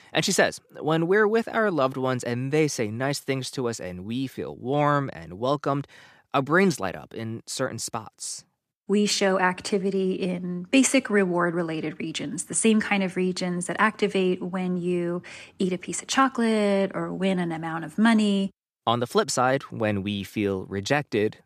And she says, when we're with our loved ones and they say nice things to us and we feel warm and welcomed, our brains light up in certain spots we show activity in basic reward related regions the same kind of regions that activate when you eat a piece of chocolate or win an amount of money on the flip side when we feel rejected.